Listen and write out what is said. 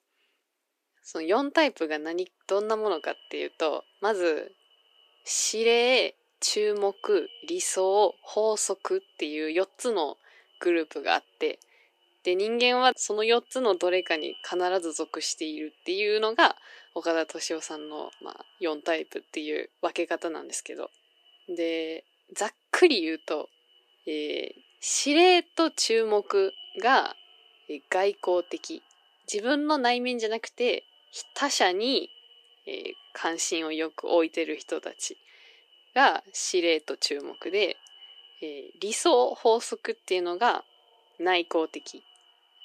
その4タイプが何、どんなものかっていうとまず指令、注目、理想、法則っていう4つのグループがあってで、人間はその4つのどれかに必ず属しているっていうのが、岡田敏夫さんの、まあ、4タイプっていう分け方なんですけど。で、ざっくり言うと、司、えー、指令と注目が外交的。自分の内面じゃなくて、他者に関心をよく置いてる人たちが指令と注目で、えー、理想法則っていうのが内交的。